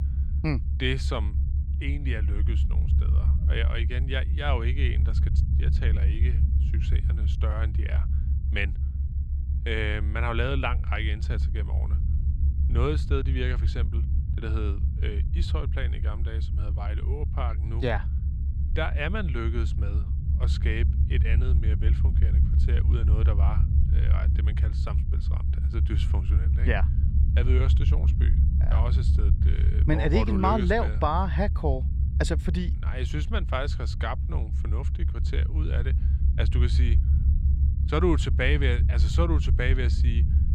mm. det, som egentlig er lykkedes nogle steder. Og, jeg, og, igen, jeg, jeg er jo ikke en, der skal... T- jeg taler ikke succeserne større, end de er. Men øh, man har jo lavet lang række indsatser gennem årene. Noget sted, de virker for eksempel, det der hed øh, Ishøjplan i gamle dage, som hedder Vejle nu. Ja. Yeah der er man lykkedes med at skabe et andet, mere velfungerende kvarter ud af noget, der var øh, det, man kaldte samspilsramt, altså dysfunktionelt. Ikke? Ja. Er det også stationsby? Ja. Er også et sted, øh, Men hvor, er det ikke en meget lav bare hackår? Altså, fordi... Nej, jeg synes, man faktisk har skabt nogle fornuftige kvarter ud af det. Altså, du kan sige, så er du tilbage ved, at, altså, så er du tilbage ved at sige,